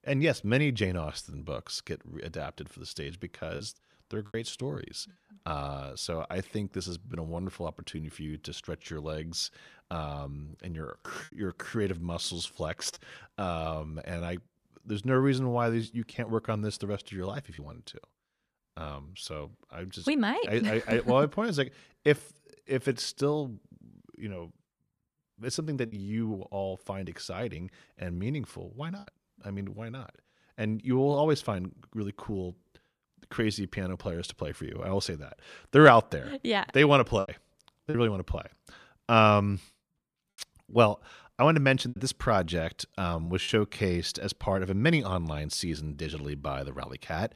and yes, many Jane Austen books get re- adapted for the stage because they're great stories. Mm-hmm. Uh, so I think this has been a wonderful opportunity for you to stretch your legs um, and your your creative muscles flexed. Um, and I. There's no reason why these you can't work on this the rest of your life if you wanted to. Um, so I just we might. I, I, I, well, my point is like if if it's still you know it's something that you all find exciting and meaningful. Why not? I mean, why not? And you will always find really cool, crazy piano players to play for you. I will say that they're out there. Yeah, they want to play. They really want to play. Um, well. I want to mention that this project um, was showcased as part of a mini-online season digitally by the RallyCat,